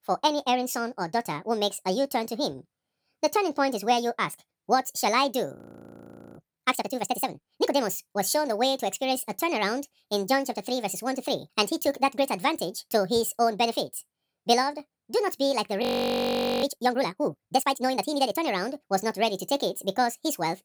for any erring son or daughter who makes a U turn to him. The turning point is where you ask, What shall I do? Acts chapter 2 verse 37. Nicodemus was shown the way to experience a turnaround in John chapter 3 verses 1 to 3, and he took that great advantage to his own benefit. Beloved, do not be like the rich young ruler who, despite knowing that he needed a turnaround, was not ready to take it because his wealth